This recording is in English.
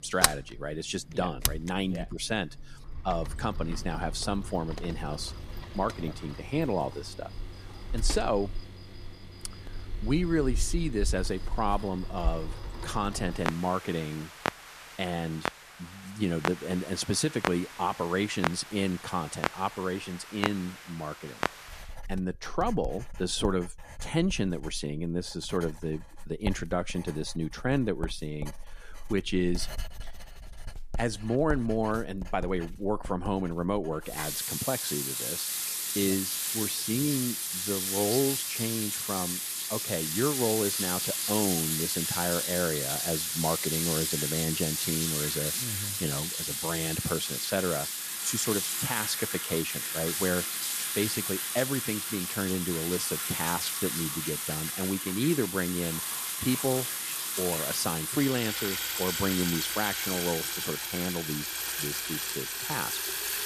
strategy right it's just done yeah. right 90% of companies now have some form of in house marketing okay. team to handle all this stuff. And so we really see this as a problem of content and marketing and you know the and, and specifically operations in content, operations in marketing. And the trouble, the sort of tension that we're seeing, and this is sort of the the introduction to this new trend that we're seeing, which is as more and more and by the way work from home and remote work adds complexity to this is we're seeing the roles change from okay your role is now to own this entire area as marketing or as a demand gen team or as a mm-hmm. you know as a brand person et cetera to sort of taskification right where basically everything's being turned into a list of tasks that need to get done and we can either bring in people or assign freelancers or bring in these fractional roles to sort of handle these this these, these tasks mm-hmm.